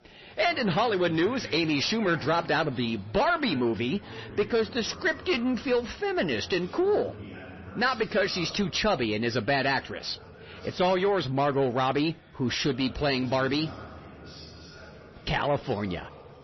And in Hollywood news, Amy Schumer dropped out of the Barbie movie because the script didn't feel feminist and cool. Not because she's too chubby and is a bad actress. It's all yours, Margot Robbie, who should be playing Barbie. California.